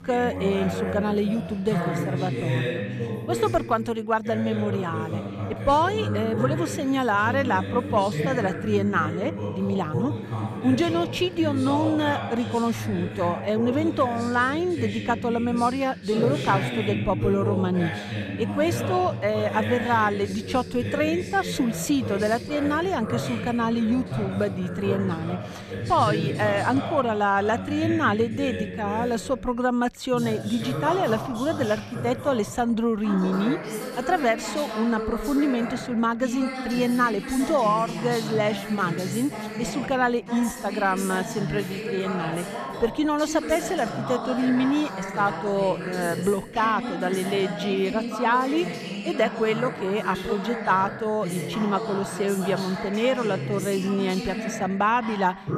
e sul canale YouTube del Conservatorio. Questo per quanto riguarda il memoriale. E poi eh, volevo segnalare la proposta della Triennale di Milano. Un genocidio non riconosciuto è un evento online dedicato alla memoria dell'olocausto del popolo romani. E questo eh, avverrà alle 18.30 sul sito della Triennale e anche sul canale YouTube di Triennale. Poi eh, ancora la, la Triennale dedica la sua programmazione digitale alla figura dell'architetto Alessandro Rimini attraverso un approfondimento sul magazine triennaleorg magazine e sul canale Instagram. Instagram, sempre di Triennale. Per chi non lo sapesse, l'architetto Rimini è stato eh, bloccato dalle leggi razziali ed è quello che ha progettato il cinema Colosseo in via Montenero, la Torresnia in Piazza San Babila,